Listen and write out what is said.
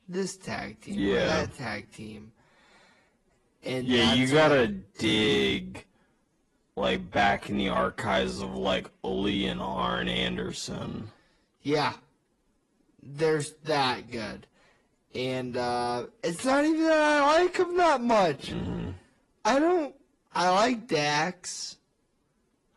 this tag team yeah. or that tag team. And Yeah, you gotta like, dig like back in the archives of like Uli and Arn Anderson. Yeah, they're that good. And uh it's not even that I like them that much. Mm-hmm. I don't. I like Dax.